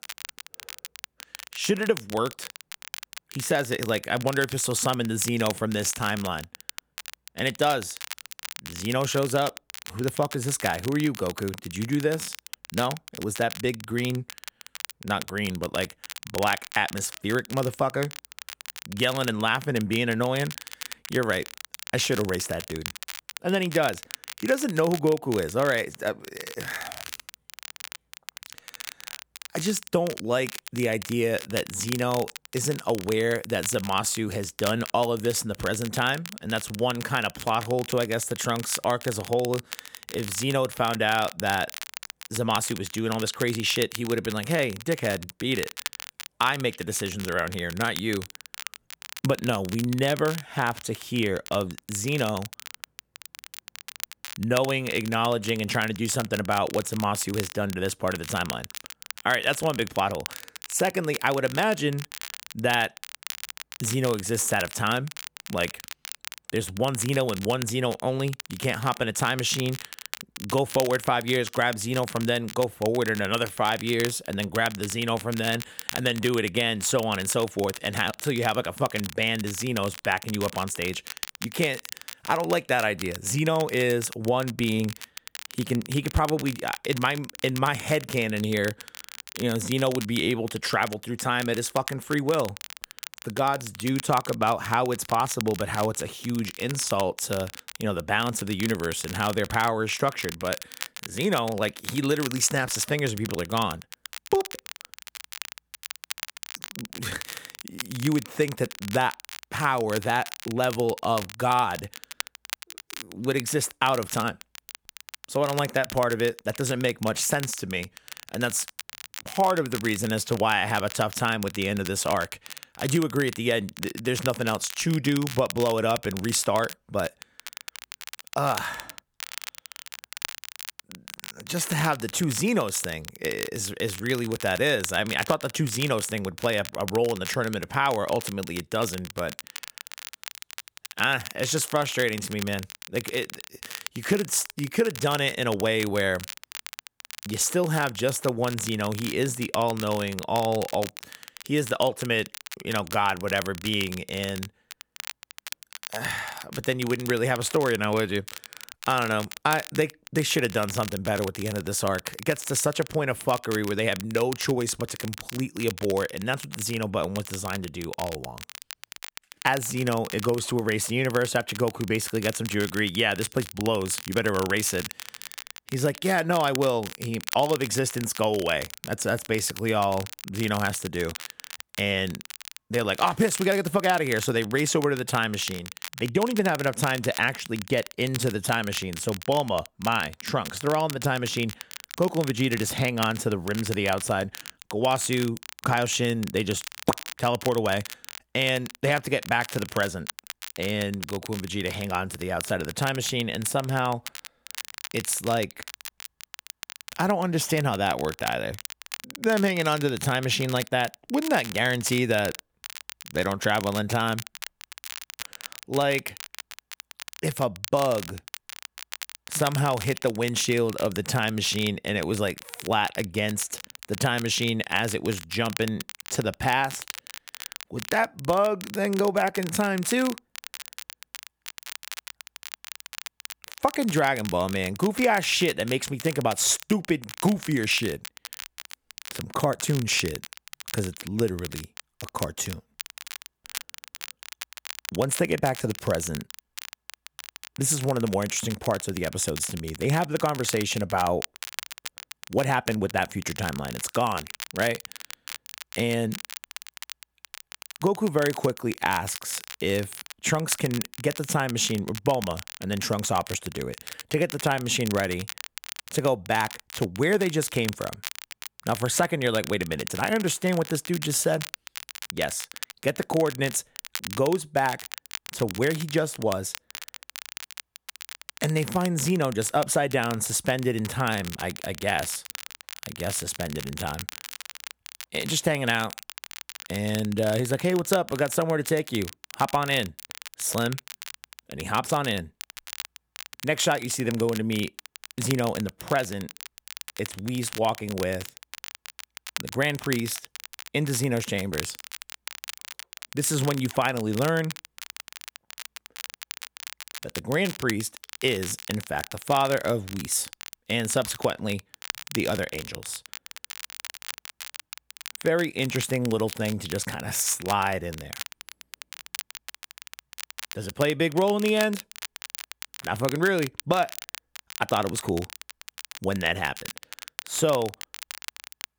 Should it have worked? He says it like, I wonder if this will summon the Xeno from this timeline. And it does. Xeno shows up. Who the fuck is this guy? Who are you, Goku? Did you do this? No. It was that big green not green, but like black atmospheric motherfucker. Yelling and laughing and being annoying, you're right. I should erase that dude. And then he does. He doesn't know who Goku is. All right. I just don't like the idea that Zeno isn't aware that Zamasu has done all of this in the present time. And that's one kind of plot hole to, I guess, the Trunks arc as a whole. If Zeno had found out that Zamasu was doing all this crazy shit, he would have been like, hey, dickhead, beat it. I make the decisions around here, not you. But no, we never have to hear of Zeno knowing, acknowledging, and trying to do something about what Zamasu has done to this part of the timeline. All right, that's one big plot hole. Secondly, I would imagine that Zeno exists out of time. Like, there's one Zeno and one Zeno only. You can't hop in a time machine. Go forward five years, grab Zeno from then. Go forward in another five years, and then grab the Zeno from then, and then do it again, so on and so forth, and until you have like a fucking band of Zenos backing you up on stage. You can't. I don't like that idea. Zeno is one being. He can. He could probably in my in my head canon here. You know, Zeno would be able to travel through time at his fucking free will. The gods do talk about how it's possible, but how it's a huge insult to. You know, the balance of the universe and how their power is structured. But Zeno, like, he literally snaps his fingers and people are gone. Boop. you would think that that power, that level of God would exist out of time. So I don't like that part of it. That doesn't make much sense to me. And that's part of the reason as to why I have a tough time with the end of this arc. I do agree at the end, there's nothing else to do but blow it up and restart. But. Uh, just to have the two Zenos thing is is really what that is. I mean, I thought the two Zenos thing would play a, a role in the tournament of power. Ultimately, it doesn't. But uh, it's just frustrating to me, man. Like it, you could have you could have done it in a way where you still have just the one Zeno. You know, he is the all-knowing, all knowing, all alt. He is the ultimate, you know, god, whatever being in. But then you wouldn't really have a story, now would you? I don't know. I they they should have done something better with the end of this arc. It gets to such a point of fuckery where they have no choice but to completely abort, and that's what the Zeno button was designed to do all along. As Zeno, you know, it goes to erase the universe after Goku basically gets some to agree. Yeah, this place blows. You better erase it. He's like, yeah, no, I will. He, all of existence, go away. That's that's basically all Zeno has to do, and. They're like, oh, piss, we got to get the fuck out of here. So they race over to the time machine. They don't even have enough time to actually get into the time machine. So Bulma, my Trunks, they're all in the time machine. Goku and Vegeta just hang on to the rims of the outside. Kawasu, Kaioshin, they just teleport away. And they have to get back to the present. And Goku and Vegeta hang on to the outside of the time machine. And somehow, it's like, I don't understand how that worked either. Them hanging on to the time machine like that, wouldn't that guarantee that they don't travel in time. Like, if a bug somehow hit the windshield of the time machine and it was like flat against the time machine as it was jumping to the past, would that bug then go back in time too? Fucking Dragon Ball, man. Goofy ass shit that makes me think about stupid, goofier shit. Some cartoon shit. Because it's literally a cartoon. Once they get back to the present, this is one of the more interesting parts of the episodes to me. They have the conversation about what happened with that future timeline. It's gone, right? And Goku very quickly asks if Trunks can get the time machine with Bulma, and then Trunks offers to do it to get the time machine ready to go back to where they just came from. Now, for a second, you're like, "Wait a minute! Did I understand what this dude just said?" Yes. Get the coordinates. Goes back to where he just was, and they find Zeno just upside down, suspended in time. I, I guess, I guess, suspended in time, and just hanging out. And uh, he's like, "Hey, what's up? I got somewhere to take you. Hop on in, Slim." And he hops on in. Next shot, you see them going to meet Zeno in the present. It's Weez walking with the Grand Priest into Zeno's chambers. This is when you finally learn that the Grand Priest is, in fact, the father of Whis and subsequently the other angels. Very interesting little thing to just kind of slide in there. Does it play a big role in the end? Not fucking really, but I thought it was cool when that happened. So,